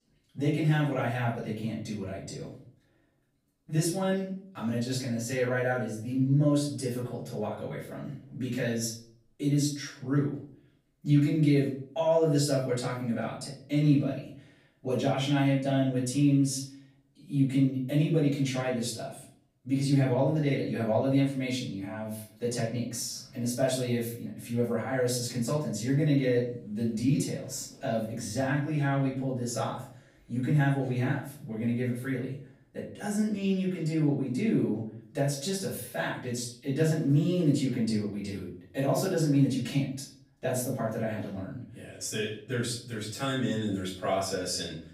they can have what i have but they can't do what i do this one i'm gonna just going to say it right out is the most difficult to walk away from because it is true you can give all of the stuff we're talking about to anybody what josh and i have done with teams you can anybody can try this stuff because you have all of the data you have all of the information you have the techniques and especially if you, know, if you ever hire us as consultants you're going to get the details of exactly how we pulled this off you can have what we have we're going to give it freely that doesn't mean you can do what we do that's just a fact it's it doesn't mean that you can do what we do it also doesn't mean that you can't that's the part that i had to learn yeah it's the there's there's time in and there's process and